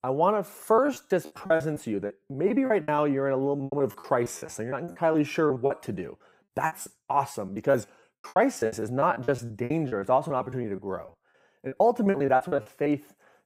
I want to first just present to you that maybe right now you're in a little moment of crisis and you're not entirely sure what to do. That's awesome because crisis is not just danger; it's also an opportunity to grow. And ultimately, that's what sort a of faith